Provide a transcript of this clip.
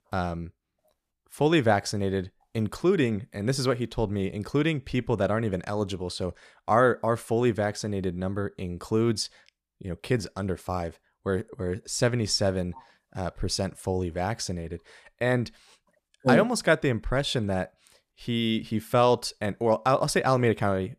Um fully vaccinated, including and this is what he told me, including people that aren't even eligible. So our our fully vaccinated number includes, you know, kids under five, where where seventy seven uh, percent fully vaccinated, and mm-hmm. I almost got the impression that he he felt and well I'll, I'll say Alameda County.